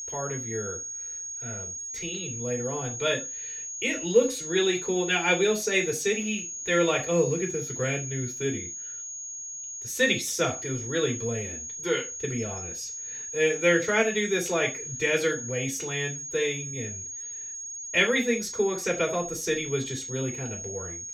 part of your uh, team later on. but it looks really cool now I will say the city they're like, oh, look at this grand new city. The city sucked. It was really bland, Duh. to be honest. Uh, they're trying to do this like desert wasteland thing, and everything's cool except I thought the city was just really kind of boring.